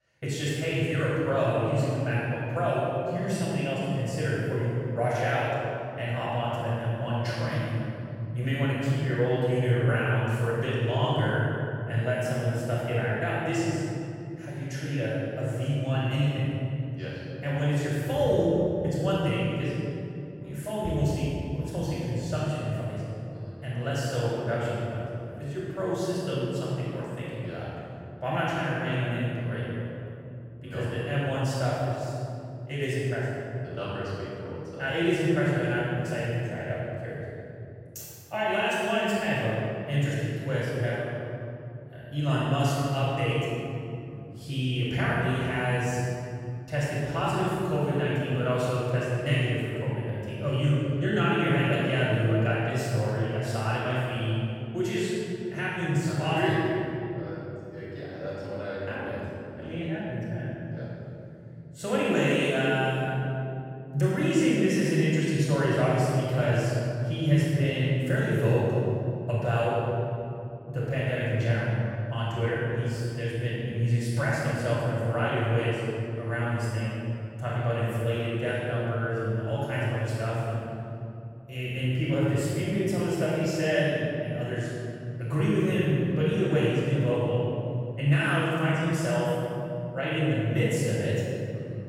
it's just hey, if you're a pro using a MacBook Pro, here's something else to consider before you rush out and hop onto the M1 train. Mm-hmm. You may want to keep your old unit around for a bit longer and let some of the stuff get ironed out. This is how you treat a a V1 anything. Yes. And when it's your phone, it's one thing because well, your phone you mostly it's mostly a consumption device mm-hmm. and less so a production device. But if it's your pro system, it's something worth thinking yes. about. But I'm not trying to rain on any parade. Will. Because no. the M1 stuff is, it is impressive. The numbers speak for itself. Uh, it is impressive, and I'm excited to try it out. I'm yeah. curious. All right, last one is kind of a interesting twist. We have a uh, Elon Musk update. Mm. He apparently has tested positive for COVID-19, but also tested negative for COVID-19. Oh, you you're nodding your head like, yeah, Lou. I got this story. I saw it in my feed, which is happens. i to you. Uh- like, yeah, that's what I read. You know? I mean, it happens, man. Yeah. So anyway, uh, the reason this is an interesting story is obviously because he has been fairly vocal about the pandemic in general on Twitter. He's there's been I mean, he's expressed himself in a variety of ways around this thing, talking about inflated death numbers and all kinds of other stuff. And and people have disputed some of the stuff he said, and, and others agree with him. Mm-hmm. But either way, he's been vocal. And now he finds himself right in the midst of it,